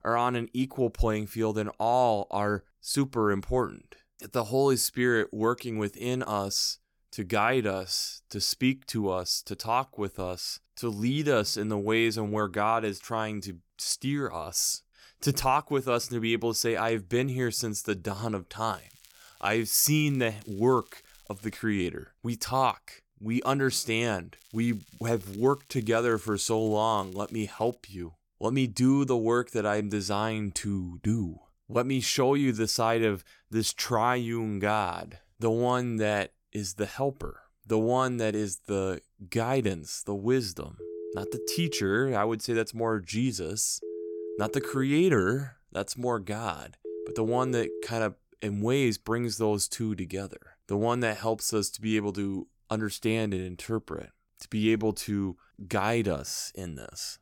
are on an equal playing field and all are super important. That the Holy Spirit working within us to guide us, to speak to us, to talk with us, to lead us in the ways and where God is trying to steer us, to talk with us and to be able to say, I have been here since the dawn of time. I have seen the work of the Creator. We talk. We understand. We have worked together for so long. Let me help you. Let me do the work that I'm designed to do. Let me show you the side of this triune God, the one that is the helper, the one that is the guidance, the wisdom, not the teacher. I would say that's more Jesus, not the creator. That's more God. But the one that kind of, in ways, brings those two together, the one that helps us to be able to. Understand and interpret, to be able to guide us in this.